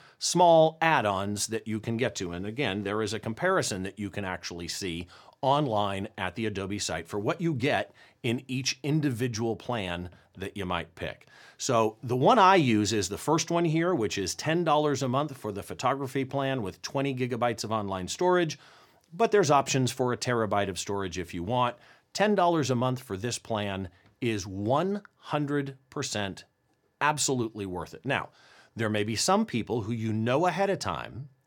small add ons that you can get to. And again, there is a comparison that you can actually see online at the Adobe site for what you get in each individual plan that you might pick. So the one I use is the first one here, which is $10 a month for the photography plan with 20 gigabytes of online storage. But there's options for a terabyte of storage if you want. $10 a month for this plan is 100% absolutely worth it. Now, there may be some people who you know ahead of time